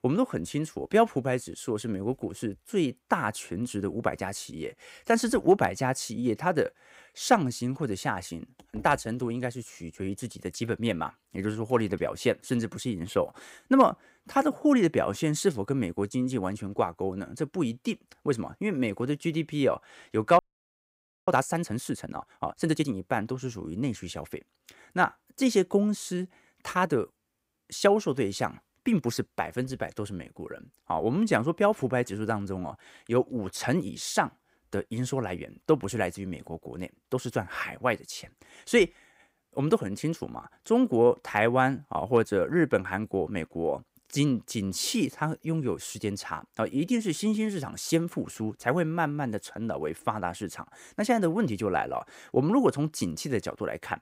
我们都很清楚标普。五百指数是美国股市最大全值的五百家企业，但是这五百家企业它的上行或者下行，很大程度应该是取决于自己的基本面嘛，也就是说获利的表现，甚至不是营收。那么它的获利的表现是否跟美国经济完全挂钩呢？这不一定。为什么？因为美国的 GDP 哦，有高达三成、四成啊啊，甚至接近一半都是属于内需消费。那这些公司它的销售对象？并不是百分之百都是美国人啊、哦！我们讲说标普百指数当中哦，有五成以上的营收来源都不是来自于美国国内，都是赚海外的钱，所以我们都很清楚嘛，中国、台湾啊、哦，或者日本、韩国、美国。景景气它拥有时间差啊、哦，一定是新兴市场先复苏，才会慢慢的传导为发达市场。那现在的问题就来了，我们如果从景气的角度来看